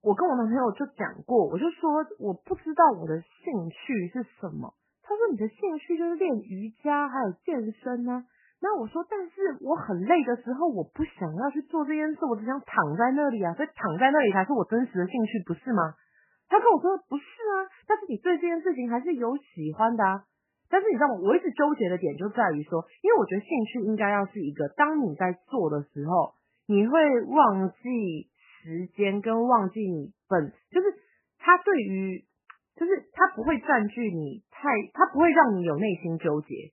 我跟我男朋友就讲过，我就说我不知道我的兴趣是什么。他说你的兴趣就是练瑜伽还有健身啊那我说，但是我很累的时候，我不想要去做这件事，我只想躺在那里啊，所以躺在那里才是我真实的兴趣，不是吗？他跟我说不是啊，但是你对这件事情还是有喜欢的啊。但是你知道嗎我一直纠结的点就在于说，因为我觉得兴趣应该要是一个，当你在做的时候，你会忘记时间，跟忘记你本就是他对于，就是他、就是、不会占据你太，他不会让你有内心纠结